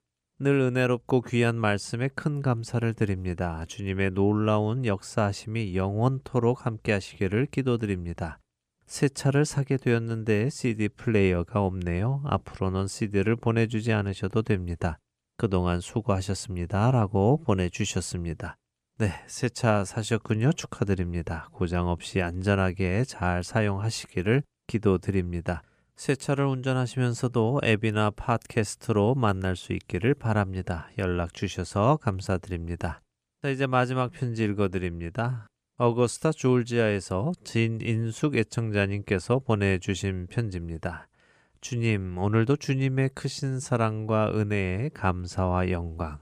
늘 은혜롭고 귀한 말씀에 큰 감사를 드립니다. 주님의 놀라운 역사하심이 영원토록 함께 하시기를 기도드립니다. 새 차를 사게 되었는데 CD 플레이어가 없네요. 앞으로는 CD를 보내 주지 않으셔도 됩니다. 그동안 수고하셨습니다라고 보내 주셨습니다. 네. 새차 사셨군요. 축하드립니다. 고장 없이 안전하게 잘 사용하시기를 기도드립니다. 새 차를 운전하시면서도 앱이나 팟캐스트로 만날 수 있기를 바랍니다. 연락주셔서 감사드립니다. 자, 이제 마지막 편지 읽어드립니다. 어거스타 울지아에서 진인숙 애청자님께서 보내주신 편지입니다. 주님, 오늘도 주님의 크신 사랑과 은혜에 감사와